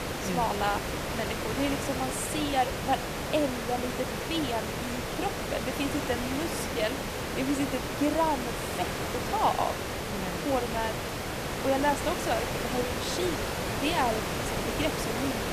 smala mm. människor, det är liksom man ser varenda litet ben i kroppen, det finns inte en muskel, det finns inte ett gram fett att ta av Nej. på de här och jag läste också att heroin chic, det är ett liksom begrepp som